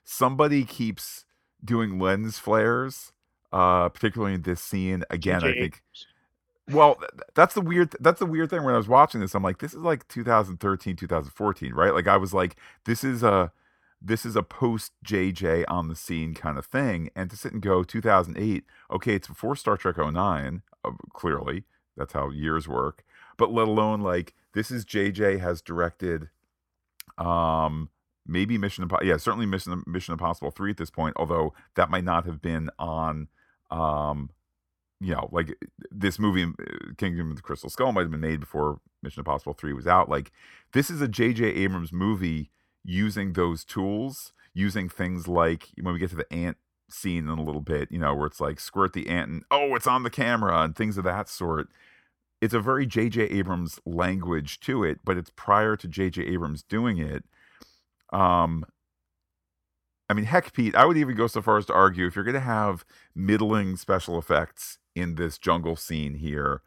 somebody keeps doing lens flares uh particularly in this scene again hey, i think well th- that's the weird th- that's the weird thing when i was watching this i'm like this is like 2013 2014 right like i was like this is a this is a post jj on the scene kind of thing and to sit and go 2008 okay it's before star trek 09 clearly that's how years work but let alone like this is jj has directed um maybe mission Imp- yeah certainly mission the mission impossible three at this point although that might not have been on um you know like this movie kingdom of the crystal skull might have been made before mission impossible three was out like this is a jj abrams movie using those tools using things like when we get to the ant scene in a little bit you know where it's like squirt the ant and oh it's on the camera and things of that sort it's a very JJ Abrams language to it but it's prior to JJ Abrams doing it um I mean heck Pete I would even go so far as to argue if you're gonna have middling special effects in this jungle scene here